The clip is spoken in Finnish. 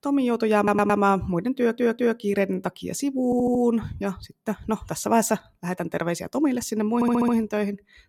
Tomi joutui jäämään muiden työkiireiden takia sivuun. Ja sitten, no tässä vaiheessa lähetän terveisiä Tomille sinne muihin töihin.